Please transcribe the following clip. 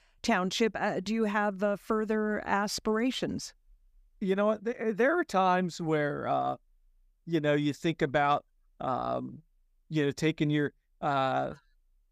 Township, uh, do you have uh, further aspirations? You know, there are times where, uh, you know, you think about, um, you know, taking your